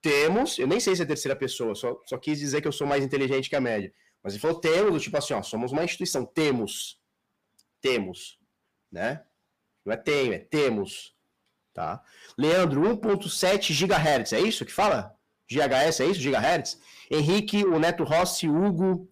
Temos. Eu nem sei se é terceira pessoa, só, só quis dizer que eu sou mais inteligente que a média. Mas ele falou temos, tipo assim, ó, somos uma instituição, temos. Temos, né? Não é tenho, é temos. Tá. Leandro 1.7 gigahertz é isso que fala GHS é isso gigahertz Henrique o Neto Rossi Hugo